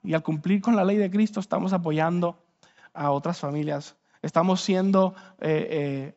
y al cumplir con la ley de Cristo estamos apoyando a otras familias. Estamos siendo eh, eh,